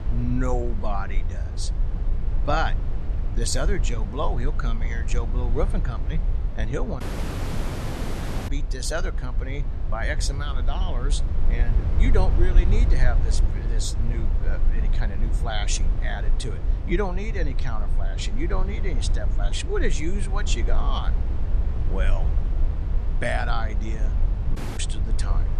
Nobody does. But this other Joe Blow, he'll come here, Joe Blow Roofing Company and he'll want beat this other company by X amount of dollars and you don't really need to have this this new uh, any kind of new flashing added to it. You don't need any counter flashing. You don't need any step flashing. What we'll is use what you got?" Well, bad idea most of the time.